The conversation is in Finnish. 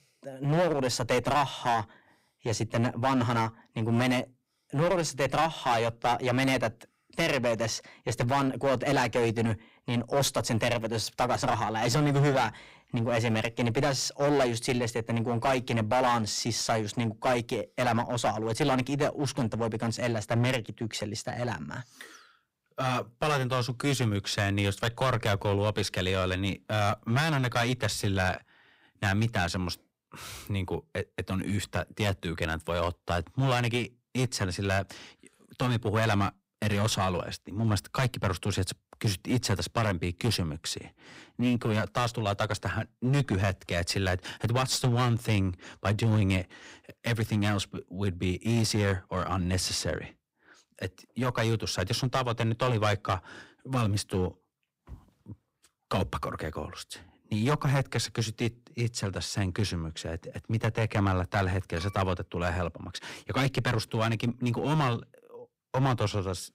nuoruudessa teet rahaa ja sitten vanhana niin kuin mene, Nuoruudessa teet rahaa jotta, ja menetät terveydessä ja sitten van, kun olet eläköitynyt, niin ostat sen terveytes takaisin rahalla. se on niin kuin hyvä, niin kuin esimerkki, niin pitäisi olla just silleen, että on kaikki ne balanssissa, just kaikki elämän osa-alueet. Silloin ainakin itse uskon, että voisi myös elää sitä merkityksellistä elämää. Palaten tuohon sun kysymykseen, niin jos vaikka korkeakouluopiskelijoille, niin ää, mä en ainakaan itse sillä näe mitään semmoista, niin että on yhtä tiettyä, kenen voi ottaa. Et mulla ainakin itse, sillä Tomi elämä eri osa-alueista, niin mun mielestä kaikki perustuu siihen, että sä kysyt itseltäsi parempia kysymyksiä. Niin kun, ja taas tullaan takaisin tähän nykyhetkeen, että sillä, että, että what's the one thing by doing it, everything else would be easier or unnecessary. Et joka jutussa, että jos on tavoite nyt oli vaikka valmistuu kauppakorkeakoulusta, niin joka hetkessä kysyt it, itseltäsi sen kysymyksen, että, että mitä tekemällä tällä hetkellä se tavoite tulee helpommaksi. Ja kaikki perustuu ainakin niinku omalle omalta,